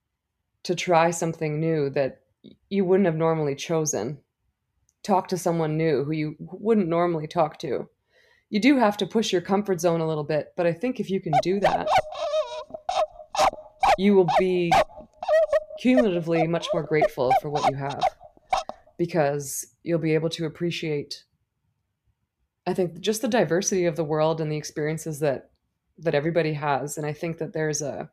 to try something new that you wouldn't have normally chosen talk to someone new who you wouldn't normally talk to you do have to push your comfort zone a little bit but i think if you can do that you will be cumulatively much more grateful for what you have because you'll be able to appreciate i think just the diversity of the world and the experiences that that everybody has and i think that there's a